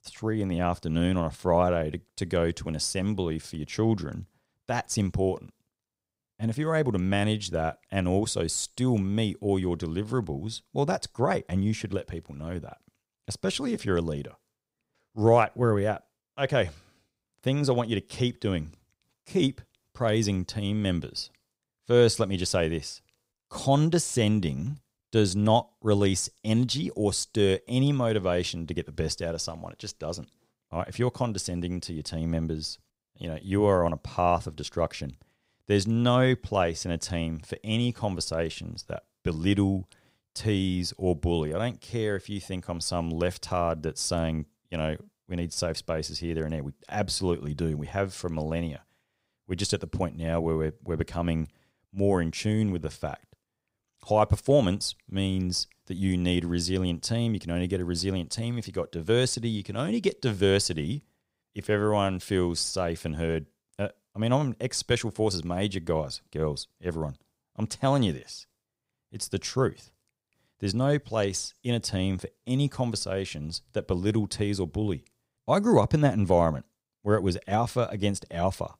three in the afternoon on a friday to, to go to an assembly for your children, that's important. and if you're able to manage that and also still meet all your deliverables, well, that's great. and you should let people know that, especially if you're a leader. Right, where are we at? Okay. Things I want you to keep doing. Keep praising team members. First, let me just say this. Condescending does not release energy or stir any motivation to get the best out of someone. It just doesn't. All right, if you're condescending to your team members, you know, you are on a path of destruction. There's no place in a team for any conversations that belittle, tease, or bully. I don't care if you think I'm some left-hard that's saying you know, we need safe spaces here, there, and there. We absolutely do. We have for millennia. We're just at the point now where we're, we're becoming more in tune with the fact. High performance means that you need a resilient team. You can only get a resilient team if you've got diversity. You can only get diversity if everyone feels safe and heard. Uh, I mean, I'm ex-Special Forces major, guys, girls, everyone. I'm telling you this. It's the truth. There's no place in a team for any conversations that belittle, tease, or bully. I grew up in that environment where it was alpha against alpha,